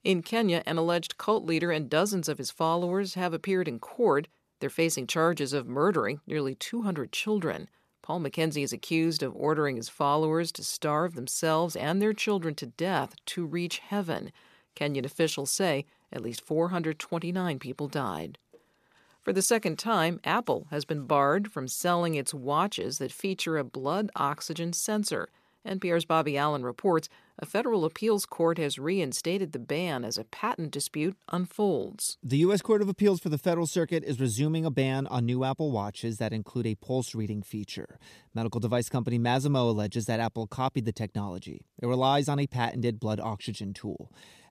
In Kenya, an alleged cult leader and dozens of his followers have appeared in court. They're facing charges of murdering nearly 200 children. Paul McKenzie is accused of ordering his followers to starve themselves and their children to death to reach heaven. Kenyan officials say at least 429 people died. For the second time, Apple has been barred from selling its watches that feature a blood oxygen sensor. NPR's Bobby Allen reports. A federal appeals court has reinstated the ban as a patent dispute unfolds. The US Court of Appeals for the Federal Circuit is resuming a ban on new Apple Watches that include a pulse reading feature. Medical device company Masimo alleges that Apple copied the technology. It relies on a patented blood oxygen tool.